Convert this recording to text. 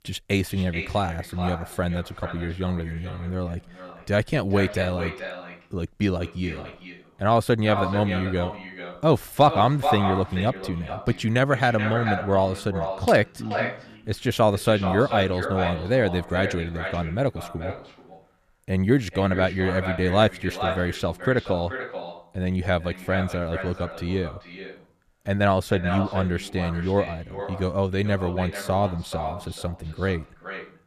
just acing every class and you have a friend that's a couple years younger than you and they're like dude i can't wait to like like be like you and all of a sudden you have that moment you go Oh fuck! I'm the thing you're looking up to now, but you never had a moment where all of a sudden it clicked. Mm-hmm. It's just all of a sudden your idol's no longer there. They've graduated. They've gone to medical school, and you're just going about your everyday life. You're still very self-critical, and then you have like friends that are like look up to you, and then all of a sudden you understand your idol. You go, "Oh, they never once saw themselves as something great.